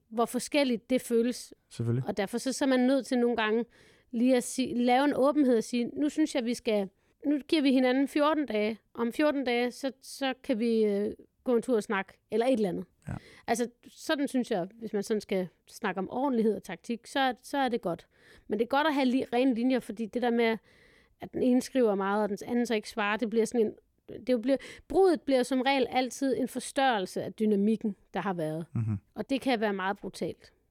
hvor forskelligt det føles. Selvfølgelig. Og derfor så, så er man nødt til nogle gange lige at sige, lave en åbenhed og sige, nu synes jeg, vi skal, nu giver vi hinanden 14 dage, om 14 dage, så, så kan vi øh, gå en tur og snakke, eller et eller andet. Ja. Altså sådan synes jeg, hvis man sådan skal snakke om ordentlighed og taktik, så, så er det godt. Men det er godt at have li- rene linjer, fordi det der med, at den ene skriver meget, og den anden så ikke svarer, det bliver sådan en, det jo bliver, brudet bliver som regel altid en forstørrelse af dynamikken, der har været. Mm-hmm. Og det kan være meget brutalt.